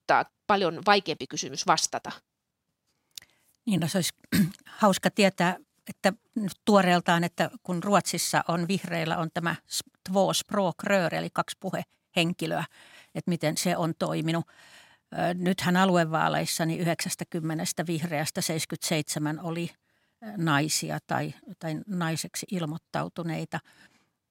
paljon vaikeampi kysymys vastata. Niin, no, se olisi hauska tietää, että nyt tuoreeltaan, että kun Ruotsissa on vihreillä on tämä Tvos Pro eli kaksi puhehenkilöä, että miten se on toiminut. Nythän aluevaaleissa niin 90 vihreästä 77 oli naisia tai, tai naiseksi ilmoittautuneita.